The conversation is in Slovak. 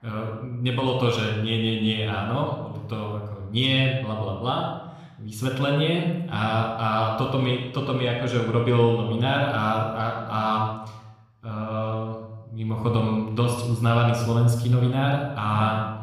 e, nebolo to, že nie, nie, nie, áno. Boli to ako nie, bla, bla, bla. Vysvetlenie. A, a toto, mi, toto, mi, akože urobil novinár a, a, a, a e, mimochodom dosť uznávaný slovenský novinár a